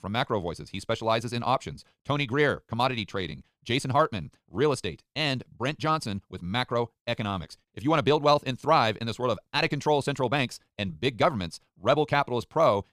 Macro Voices. He specializes in options, Tony Greer, commodity trading, Jason Hartman, real estate, and Brent Johnson with Macro economics. If you want to build wealth and thrive in this world of out-of-control central banks and big governments, Rebel Capitalist Pro